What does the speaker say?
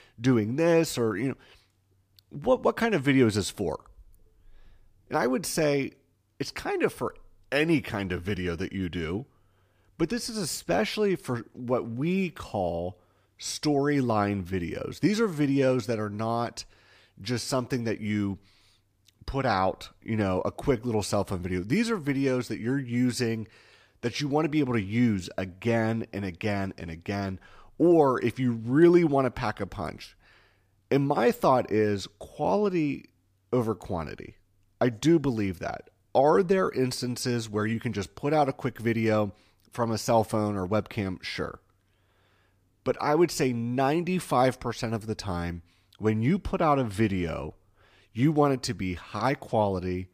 doing this or you know what what kind of video is this for and i would say it's kind of for any kind of video that you do but this is especially for what we call storyline videos these are videos that are not just something that you put out you know a quick little cell phone video these are videos that you're using that you want to be able to use again and again and again or if you really want to pack a punch and my thought is quality over quantity i do believe that are there instances where you can just put out a quick video from a cell phone or webcam sure but i would say 95% of the time when you put out a video you want it to be high quality